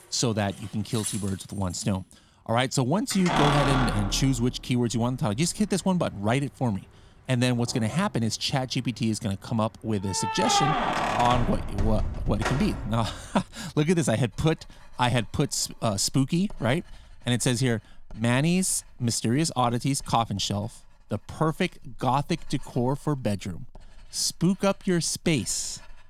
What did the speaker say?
so that you can kill two birds with one stone. All right? So once you go ahead and, and choose which keywords you want to talk just hit this one button, write it for me. And then what's going to happen is ChatGPT is going to come up with a suggestion on what you, what, what it can be. Now, look at this I had put I had put uh, spooky, right? And it says here Manny's mysterious oddities coffin shelf the perfect gothic decor for bedroom spook up your space